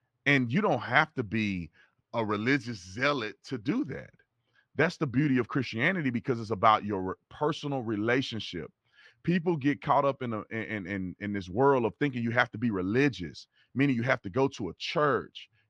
and you don't have to be a religious zealot to do that. That's the beauty of Christianity because it's about your personal relationship. People get caught up in a, in, in in this world of thinking you have to be religious, meaning you have to go to a church